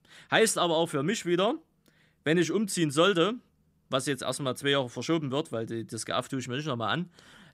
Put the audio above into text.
Heißt aber auch für mich wieder, wenn ich umziehen sollte, was jetzt erstmal zwei Jahre verschoben wird, weil die, das geafft ich mir nicht nochmal an,